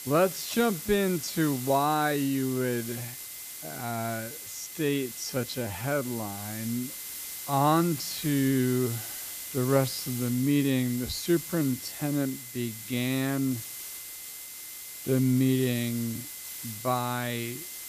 let's jump into why you would uh, state such a headline. On to the rest of the meeting. The superintendent began the meeting by